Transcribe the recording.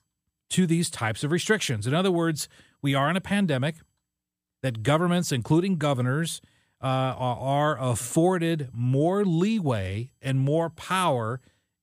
to these types of restrictions. In other words, we are in a pandemic, that governments, including governors, uh, are afforded more leeway and more power